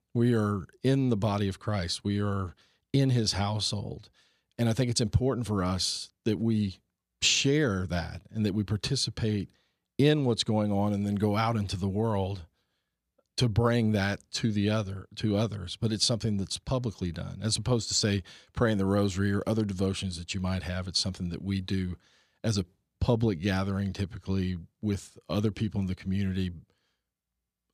We are in the body of Christ. We are in his household and i think it's important for us that we share that and that we participate in what's going on and then go out into the world to bring that to the other to others but it's something that's publicly done as opposed to say praying the rosary or other devotions that you might have it's something that we do as a public gathering typically with other people in the community